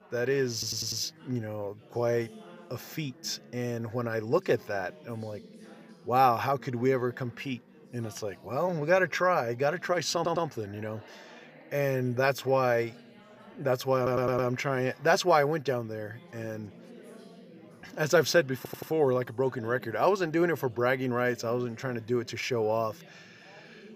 that is, you know, quite a feat. And when I look at that, I'm like, wow, how could we ever compete? And it's like, well, we gotta try. I gotta try something, you know. And that's why that's why I'm trying that's why I went down there and as I've said before, like a broken record, I wasn't doing it for bragging rights, I wasn't trying to do it to show off,